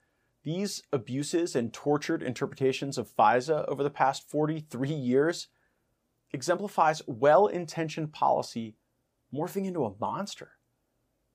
these abuses and tortured interpretations of FISA over the past 43 years exemplifies well-intentioned policy morphing into a monster.